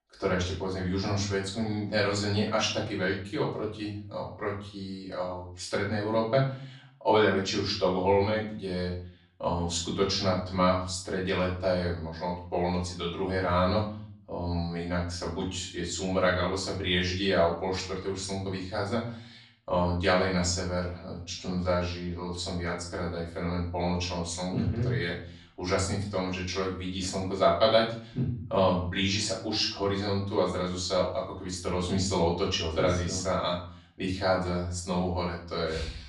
ktoré ešte povedzme v južnom Švédsku, ten rozdiel nie je až taký veľký oproti, oproti v strednej Európe. Oveľa väčší už v Štokholme, kde O, skutočná tma v strede leta je možno od polnoci do druhé ráno, o, inak sa buď je súmrak, alebo sa brieždí a o pol už slnko vychádza. O, ďalej na sever, čo som zažil som viackrát, aj fenomén polnočného slnka, mm-hmm. ktorý je úžasný v tom, že človek vidí slnko zapadať, mm-hmm. o, blíži sa už k horizontu a zrazu sa ako keby si to rozmyslel, otočí, odrazí to sa to. a vychádza znovu hore. To je,